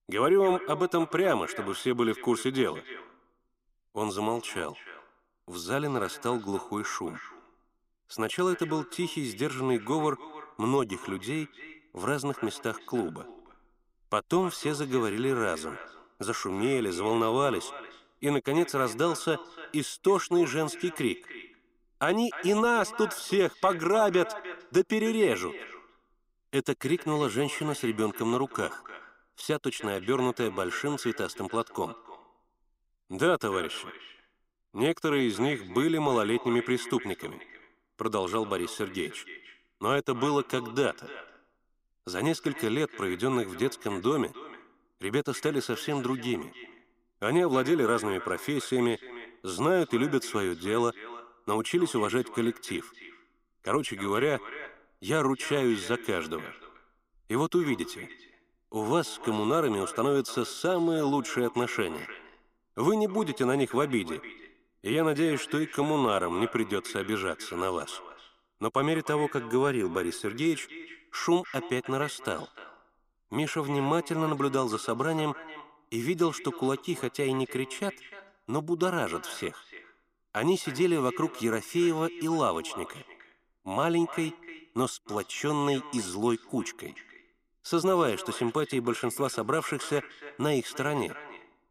Говорю вам об этом прямо, чтобы все были в курсе дела». Он замолчал. В зале нарастал глухой шум. Сначала это был тихий, сдержанный говор многих людей, в разных местах клуба. Потом все заговорили разом, зашумели, заволновались, и, наконец, раздался истошный женский крик. «Они и нас тут всех пограбят, да перережут!» Это крикнула женщина с ребенком на руках, вся точно обернутая большим цветастым платком. «Да, товарищи, некоторые из них были малолетними преступниками», продолжал Борис Сергеевич. «Но это было когда-то, за несколько лет, проведенных в детском доме, ребята стали совсем другими. Они овладели разными профессиями, знают и любят свое дело, научились уважать коллектив. Короче говоря, я ручаюсь за каждого. И вот увидите, у вас с коммунарами установятся самые лучшие отношения. Вы не будете на них в обиде. И я надеюсь, что и коммунарам не придется обижаться на вас. Но по мере того, как говорил Борис Сергеевич, шум опять нарастал. Миша внимательно наблюдал за собранием и видел, что кулаки хотя и не кричат, но будоражат всех. Они сидели вокруг Ерофеева и Лавочника, маленькой, но сплоченной и злой кучкой, сознавая, что симпатии большинства собравшихся на их стороне,